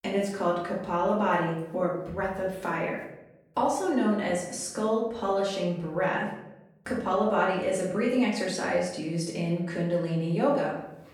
and it's called Kapala Body or Breath of Fire. Also known as Skull Polishing Breath, Kapala Body is a breathing exercise used in Kundalini Yoga.